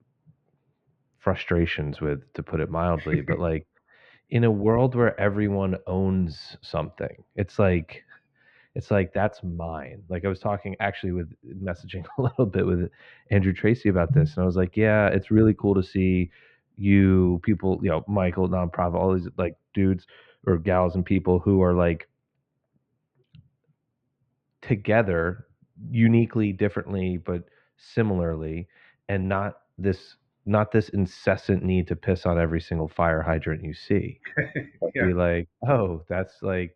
uh, frustrations with, to put it mildly. but like in a world where everyone owns something, it's like, it's like, that's mine. Like, I was talking actually with messaging a little bit with Andrew Tracy about this. And I was like, yeah, it's really cool to see you people, you know, Michael, nonprofit, all these like dudes or gals and people who are like together uniquely, differently, but similarly. And not this, not this incessant need to piss on every single fire hydrant you see. yeah. Be like, oh, that's like,